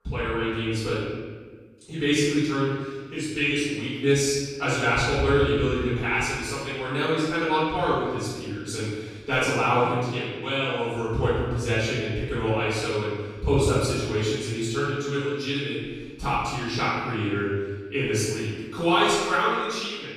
player rankings, but he basically turned his biggest weakness as a basketball player, the ability to pass, into something where now he's kind of on par with his peers. And that's allowed him to get well over a point per possession and pick and roll ISO and post up situations. And he's turned into a legitimate top tier shot creator. In this league, Kawhi's crowning